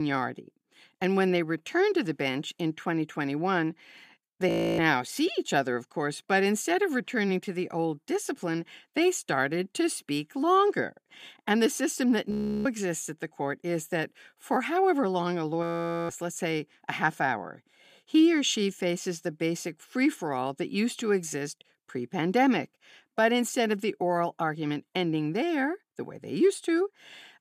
And when they returned to the bench in 2021, they now see each other, of course, but instead of returning to the old discipline, they started to speak longer. And the system that exists at the court is that for however long a lawyer has, let's say a half hour, he or she faces the basic free for all that used to exist pre pandemic. But instead of the oral argument ending there, the way they used to,